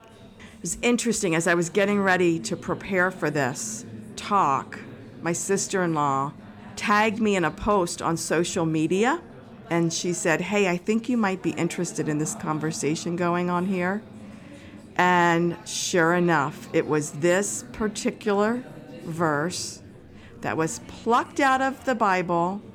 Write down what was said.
It was interesting. As I was getting ready to prepare for this talk, my sister in law tagged me in a post on social media and she said, Hey, I think you might be interested in this conversation going on here. And sure enough, it was this particular verse that was plucked out of the Bible